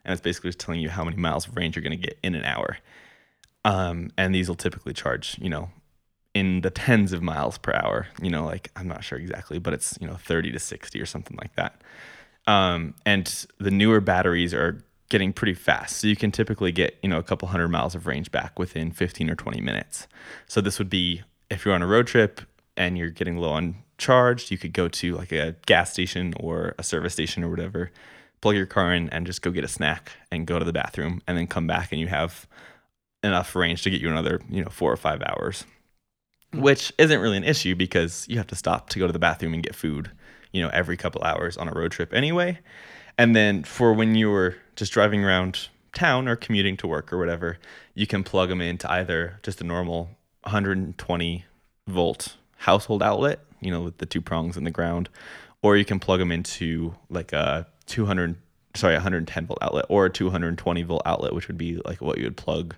and it's basically just telling you how many miles of range you're going to get in an hour. Um, and these will typically charge, you know, in the tens of miles per hour, you know, like, i'm not sure exactly, but it's, you know, 30 to 60 or something like that. Um, and the newer batteries are, getting pretty fast. So you can typically get, you know, a couple hundred miles of range back within 15 or 20 minutes. So this would be if you're on a road trip and you're getting low on charge, you could go to like a gas station or a service station or whatever, plug your car in and just go get a snack and go to the bathroom and then come back and you have enough range to get you another, you know, 4 or 5 hours. Which isn't really an issue because you have to stop to go to the bathroom and get food, you know, every couple hours on a road trip anyway. And then for when you're just driving around town or commuting to work or whatever you can plug them into either just a normal 120 volt household outlet you know with the two prongs in the ground or you can plug them into like a 200 sorry 110 volt outlet or a 220 volt outlet which would be like what you would plug